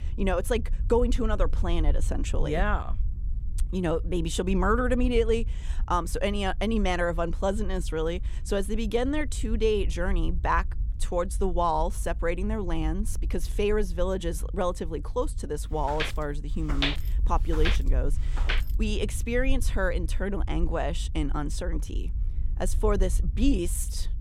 you know, it's like going to another planet essentially. Yeah, you know, maybe she'll be murdered immediately. Um, so any uh, any manner of unpleasantness, really. So as they begin their two day journey back. Towards the wall separating their lands, because Pharaoh's village is relatively close to this wall as far as the human population goes, we experience her internal anguish and uncertainty. As for this beast,